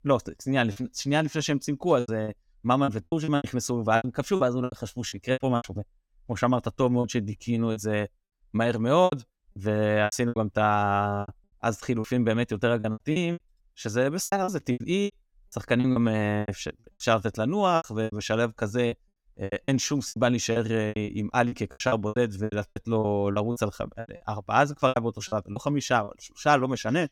לא, שנייה לפני שהם צימקו, אז uh, ממן וטורג'מן נכנסו ואז הם כבשו, ואז אולי הם חשבו שיקרה פה משהו. כמו שאמרת, טוב מאוד שדיכינו את זה מהר מאוד, ועשינו גם את ה... אז חילופים באמת יותר הגנתיים, שזה בסדר, זה טבעי, שחקנים גם אפשר uh, ש... לתת לנוח, ובשלב כזה uh, אין שום סיבה להישאר uh, עם עלי כקשר בודד ולתת לו לרוץ על, ח... על... ארבעה, זה כבר היה באותו שלב, ולא חמישה או שלושה, לא משנה.